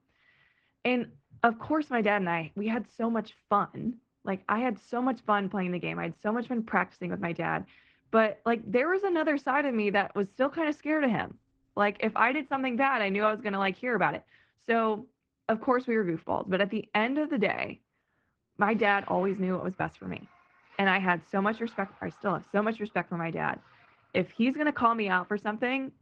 And of course my dad and I we had so much fun. Like I had so much fun playing the game. I had so much fun practicing with my dad. But like there was another side of me that was still kind of scared of him. Like if I did something bad, I knew I was going to like hear about it. So of course we were goofballs, but at the end of the day, my dad always knew what was best for me. And I had so much respect I still have so much respect for my dad. If he's going to call me out for something,